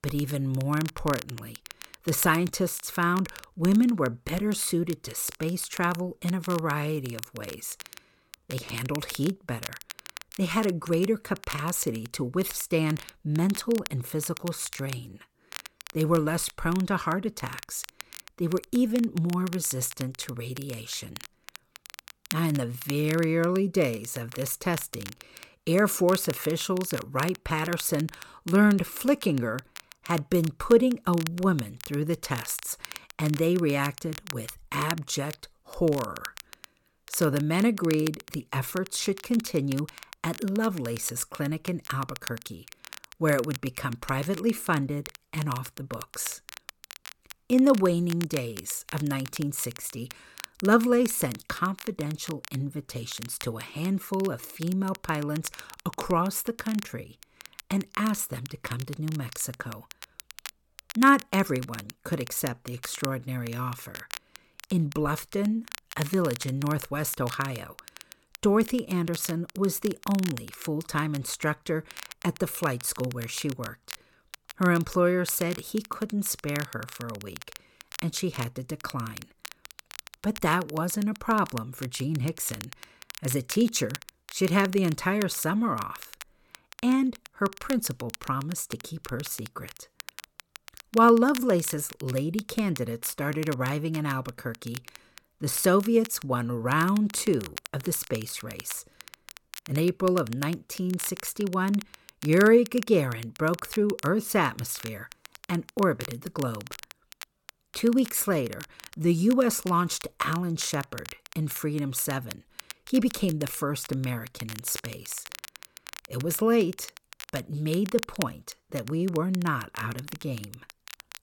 But even more importantly, the scientists found women were better suited to space travel in a variety of ways. They handled heat better, they had a greater capacity to withstand mental and physical strain, they were less prone to heart attacks, they were even more resistant to radiation. In the very early days of this testing, Air Force officials at Wright Patterson learned Flickinger had been putting a woman through the tests, and they reacted with abject horror. So the men agreed the efforts should continue at Lovelace's clinic in Albuquerque, where it would become privately funded and off the books. In the waning days of 1960, Lovelace sent confidential invitations to a handful of female pilots across the country and asked them to come to New Mexico. Not everyone could accept the extraordinary offer. In Bluffton, a village in northwest Ohio, Dorothy Anderson was the only full time instructor at the flight school where she worked. Her employer said he couldn't spare her for a week, and she had to decline. But that wasn't a problem for Jean Hickson. As a teacher, she'd have the entire summer off. And her principal promised to keep her secret. While Lovelace's lady candidate started arriving in Albuquerque, the Soviets won round two of the space race. In April of 1961, Yuri Gagarin broke through Earth's atmosphere and orbited the globe. Two weeks later, the U.S. launched Alan Shepard in Freedom 7. He became the first American in space. It was late, but made the point that we were not out of the game.